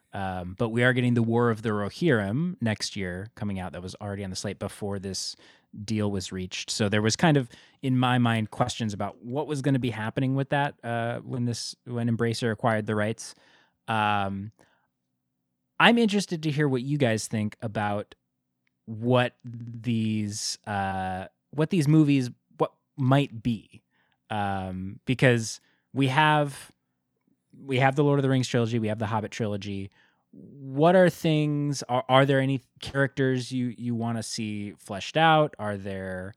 but we are getting the War of the Rohirrim next year coming out that was already on the slate before this deal was reached so there was kind of in my mind questions about what was going to be happening with that uh, when this when embracer acquired the rights um i'm interested to hear what you guys think about what these uh what these movies what might be um because we have we have the lord of the rings trilogy we have the hobbit trilogy what are things are, are there any characters you, you want to see fleshed out are there